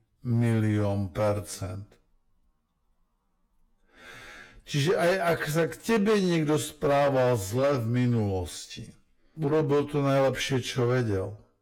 milión percent. Čiže aj ak sa k tebe niekto správal zle v minulosti, urobil to najlepšie, čo vedel.